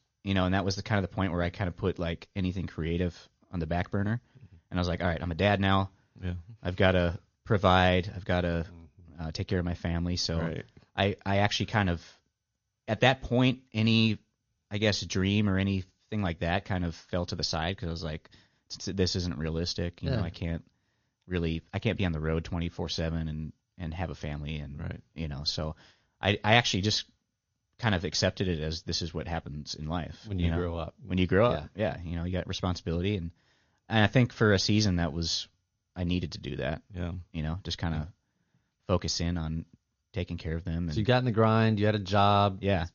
you know and that was the kind of the point where i kind of put like anything creative on the back burner and i was like all right i'm a dad now yeah. i've got to provide i've got to uh, take care of my family so right. i i actually kind of at that point any i guess dream or anything like that kind of fell to the side because i was like this isn't realistic you yeah. know i can't really I can't be on the road twenty four seven and have a family and right you know so I, I actually just kind of accepted it as this is what happens in life. When you, know, you grow up. When you grow yeah. up, yeah, you know, you got responsibility and and I think for a season that was I needed to do that. Yeah. You know, just kind of yeah. focus in on taking care of them and so you got in the grind, you had a job. Yeah.